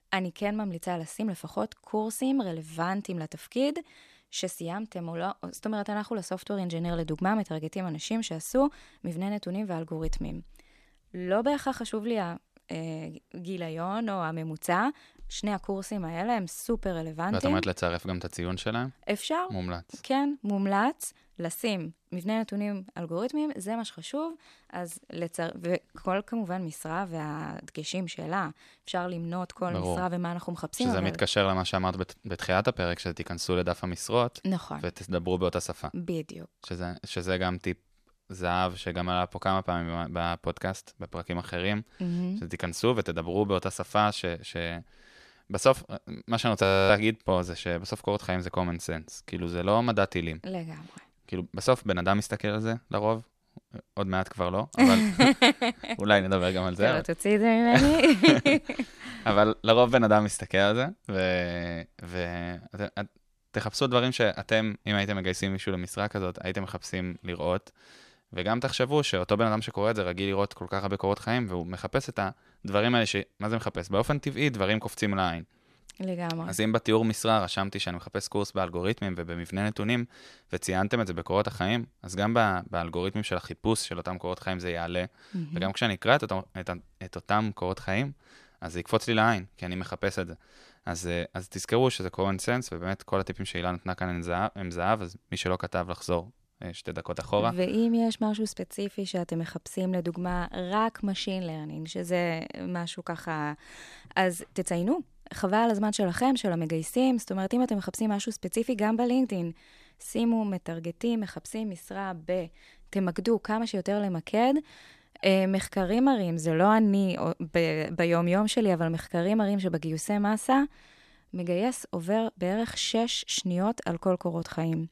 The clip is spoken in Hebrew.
אני כן ממליצה לשים לפחות קורסים רלוונטיים לתפקיד שסיימתם או מול... לא. זאת אומרת, אנחנו ל-software לדוגמה, מטרגטים אנשים שעשו מבנה נתונים ואלגוריתמים. לא בהכרח חשוב לי הגיליון או הממוצע. שני הקורסים האלה הם סופר רלוונטיים. ואת אומרת לצרף גם את הציון שלהם? אפשר. מומלץ. כן, מומלץ. לשים מבנה נתונים אלגוריתמיים, זה מה שחשוב. אז לצרף, וכל כמובן משרה והדגשים שלה, אפשר למנות כל ברור. משרה ומה אנחנו מחפשים. ברור. שזה מתקשר למה שאמרת בת... בתחילת הפרק, שתיכנסו לדף המשרות. נכון. ותדברו באותה שפה. בדיוק. שזה, שזה גם טיפ זהב, שגם עלה פה כמה פעמים בפודקאסט, בפרקים אחרים. Mm-hmm. שתיכנסו ותדברו באותה שפה ש... ש... בסוף, מה שאני רוצה להגיד פה זה שבסוף קורות חיים זה common sense, כאילו זה לא מדע טילים. לגמרי. כאילו, בסוף בן אדם מסתכל על זה, לרוב, עוד מעט כבר לא, אבל אולי נדבר גם על זה. תראה, תוציא את זה ממני. אבל לרוב בן אדם מסתכל על זה, ותחפשו ו... ו... דברים שאתם, אם הייתם מגייסים מישהו למשרה כזאת, הייתם מחפשים לראות, וגם תחשבו שאותו בן אדם שקורא את זה רגיל לראות כל כך הרבה קורות חיים, והוא מחפש את הדברים האלה, ש... מה זה מחפש? באופן טבעי דברים קופצים לעין. לגמרי. אז אם בתיאור משרה רשמתי שאני מחפש קורס באלגוריתמים ובמבנה נתונים, וציינתם את זה בקורות החיים, אז גם באלגוריתמים של החיפוש של אותם קורות חיים זה יעלה, mm-hmm. וגם כשאני אקרא את אותם, אותם קורות חיים, אז זה יקפוץ לי לעין, כי אני מחפש את זה. אז, אז תזכרו שזה common sense, ובאמת כל הטיפים שאילן נתנה כאן הם זהב, אז מי שלא כתב לחזור. שתי דקות אחורה. ואם יש משהו ספציפי שאתם מחפשים, לדוגמה, רק Machine Learning, שזה משהו ככה, אז תציינו, חבל על הזמן שלכם, של המגייסים. זאת אומרת, אם אתם מחפשים משהו ספציפי, גם בלינקדאין, שימו, מטרגטים, מחפשים משרה ב... תמקדו כמה שיותר למקד. מחקרים מראים, זה לא אני ב- ביום-יום שלי, אבל מחקרים מראים שבגיוסי מסה, מגייס עובר בערך שש שניות על כל קורות חיים.